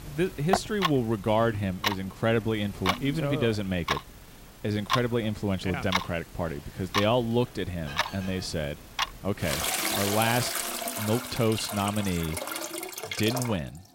the history will regard him as incredibly influential, even totally. if he doesn't make it as incredibly influential yeah. as Democratic party because they all looked at him and they said, "Okay, our last milk toast nominee didn't win